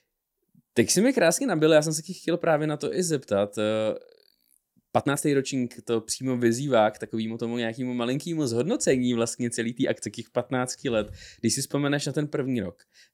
teď si mi krásně nabili. Já jsem se tě chtěl právě na to i zeptat. Uh, 15. ročník to přímo vyzývá k takovému tomu nějakému malinkému zhodnocení vlastně celý té akce, těch 15 let. Když si vzpomeneš na ten první rok,